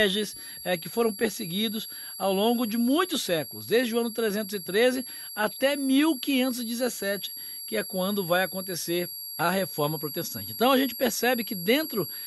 é, que foram perseguidos ao longo de muitos séculos, desde o ano 313 até 1517, que é quando vai acontecer. A reforma protestante. Então a gente percebe que, dentro